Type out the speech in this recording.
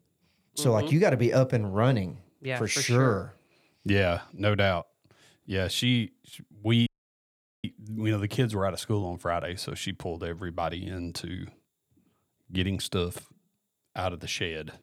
So mm-hmm. like you got to be up and running yeah, for, for sure. sure. Yeah, no doubt. Yeah, she, she we you know the kids were out of school on friday so she pulled everybody into getting stuff out of the shed